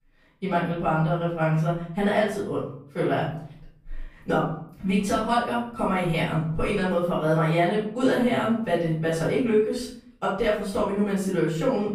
i mangel på andre referencer. Han er altid ond, føler jeg. Nå, Victor Holger kommer i herren på en eller anden måde for at redde Marianne ud af herren, hvad, det, hvad så ikke lykkes. Og derfor står vi nu med en situation,